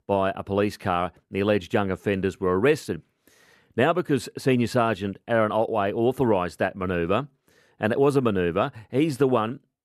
by a police car. And the alleged young offenders were arrested. Now, because Senior Sergeant Aaron Otway authorised that manoeuvre, and it was a manoeuvre, he's the one